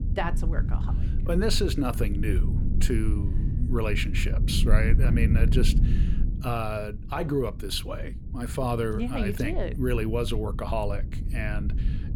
that's a workaholic and this is nothing new to relationships right i mean i just uh, i grew up this way my father yeah, i think did. really was a workaholic and